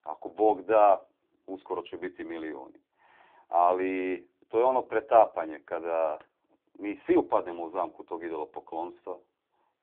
Ako Bog da, uskoro će biti milijuni. Ali to je ono pretapanje kada mi svi upadnemo u zamku tog idolopoklonstva,